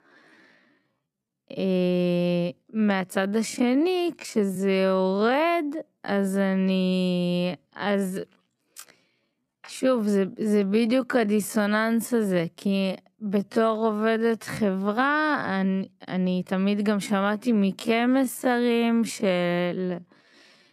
אה, מהצד השני, כשזה יורד, אז אני, אז שוב זה, זה בדיוק הדיסוננס הזה כי בתור עובדת חברה אני, אני תמיד גם שמעתי מכם מסרים של